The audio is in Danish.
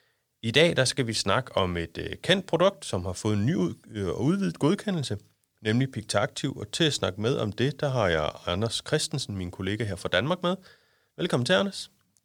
I dag der skal vi snakke om et øh, kendt produkt, som har fået en ny ud- og udvidet godkendelse, nemlig Pigtar og til at snakke med om det, der har jeg Anders Christensen, min kollega her fra Danmark med. Velkommen til, Anders.